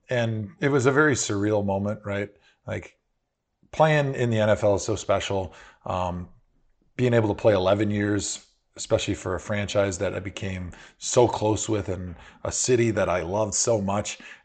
And it was a very surreal moment, right? Like playing in the NFL is so special. Um, Being able to play 11 years, especially for a franchise that I became so close with and a city that I loved so much.